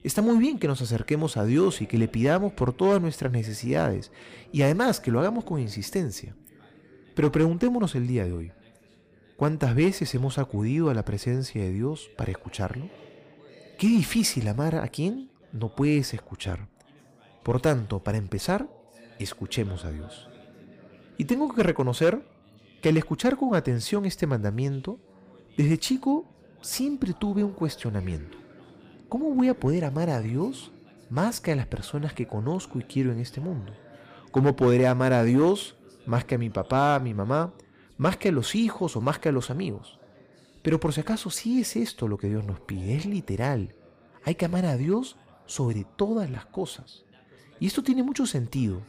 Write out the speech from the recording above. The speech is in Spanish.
Está muy bien que nos acerquemos a Dios y que le pidamos por todas nuestras necesidades. Y además, que lo hagamos con insistencia. Pero preguntémonos el día de hoy, ¿cuántas veces hemos acudido a la presencia de Dios para escucharlo? Qué difícil amar a quien no puedes escuchar. Por tanto, para empezar, escuchemos a Dios. Y tengo que reconocer que al escuchar con atención este mandamiento, desde chico siempre tuve un cuestionamiento. ¿Cómo voy a poder amar a Dios más que a las personas que conozco y quiero en este mundo? ¿Cómo podré amar a Dios más que a mi papá, a mi mamá, más que a los hijos o más que a los amigos? Pero por si acaso sí es esto lo que Dios nos pide, es literal. Hay que amar a Dios sobre todas las cosas. Y esto tiene mucho sentido,